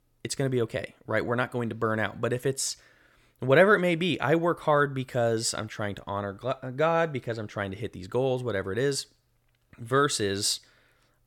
it's going to be okay, right? We're not going to burn out, but if it's whatever it may be, I work hard because I'm trying to honor God because I'm trying to hit these goals, whatever it is versus,